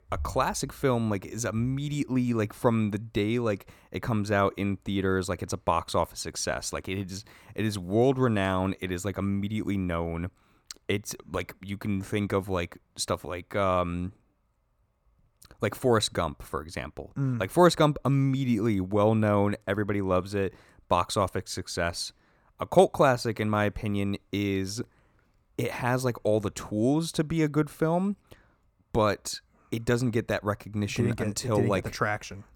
a classic film like is immediately like from the day like it comes out in theaters like it's a box office success like it is it is world renowned it is like immediately known it's like you can think of like stuff like um like Forrest Gump for example mm. like Forrest Gump immediately well known everybody loves it box office success a cult classic in my opinion is it has like all the tools to be a good film but it doesn't get that recognition get, until like attraction,